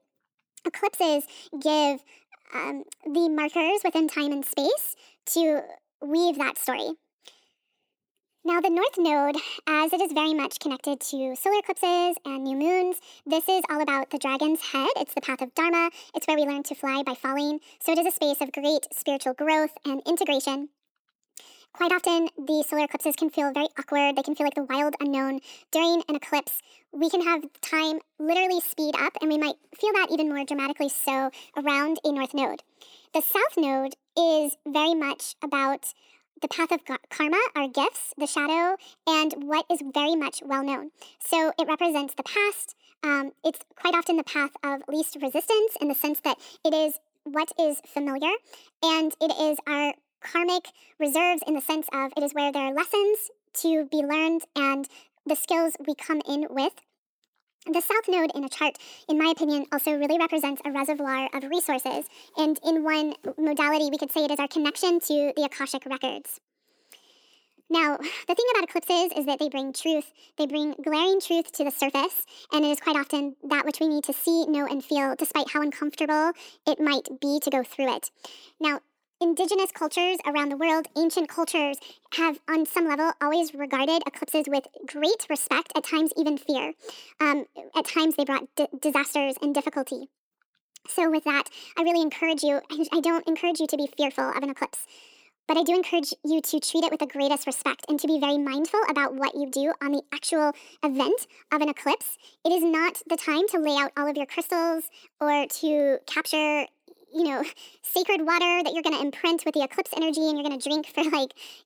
eclipses give um, the markers within time and space to weave that story. Now, the North Node, as it is very much connected to solar eclipses and new moons, this is all about the dragon's head. It's the path of Dharma, it's where we learn to fly by falling. So, it is a space of great spiritual growth and integration. Quite often, the solar eclipses can feel very awkward, they can feel like the wild unknown. During an eclipse, we can have time. Literally speed up, and we might feel that even more dramatically. So, around a north node, the south node is very much about the path of karma, our gifts, the shadow, and what is very much well known. So, it represents the past, Um, it's quite often the path of least resistance in the sense that it is. What is familiar, and it is our karmic reserves in the sense of it is where there are lessons to be learned and the skills we come in with. The south node in a chart, in my opinion, also really represents a reservoir of resources, and in one modality, we could say it is our connection to the Akashic records. Now, the thing about eclipses is that they bring truth. They bring glaring truth to the surface. And it is quite often that which we need to see, know, and feel, despite how uncomfortable it might be to go through it. Now, indigenous cultures around the world, ancient cultures, have on some level always regarded eclipses with great respect, at times, even fear. Um, at times they brought di- disasters and difficulty. So, with that, I really encourage you. I, I don't encourage you to be fearful of an eclipse, but I do encourage you to treat it with the greatest respect and to be very mindful about what you do on the actual event of an eclipse. It is not the time to lay out all of your crystals or to capture you know, sacred water that you're going to imprint with the eclipse energy and you're going to drink for like,